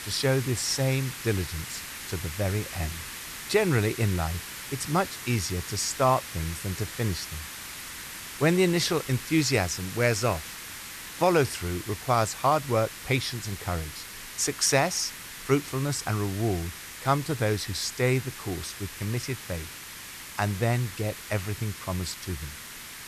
to show this same diligence to the very end. Generally in life, it's much easier to start things than to finish them. When the initial enthusiasm wears off, follow through requires hard work, patience, and courage. Success, fruitfulness, and reward come to those who stay the course with committed faith and then get everything promised to them.